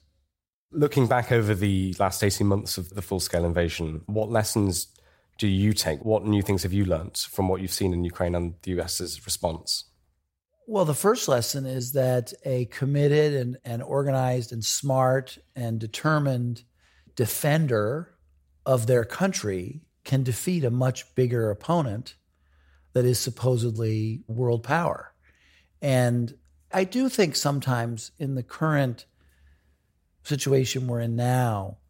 Looking back over the last 18 months of the full scale invasion, what lessons do you take? What new things have you learned from what you've seen in Ukraine and the US's response? Well, the first lesson is that a committed and, and organized and smart and determined defender of their country can defeat a much bigger opponent that is supposedly world power and i do think sometimes in the current situation we're in now